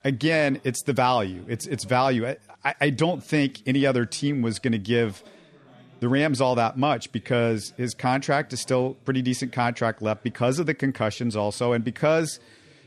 again, it's the value. It's it's value. I I don't think any other team was going to give the Rams all that much because his contract is still pretty decent contract left because of the concussions also and because.